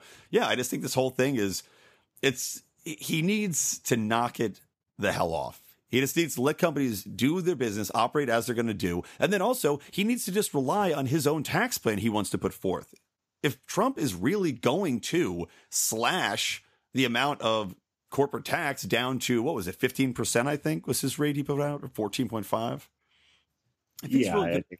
yeah, I just think this whole thing is it's he needs to knock it the hell off. He just needs to let companies do their business operate as they're going to do and then also he needs to just rely on his own tax plan he wants to put forth. If Trump is really going to slash the amount of corporate tax down to what was it, fifteen percent? I think was his rate he put out, or fourteen point five. Yeah. It's really I good- think-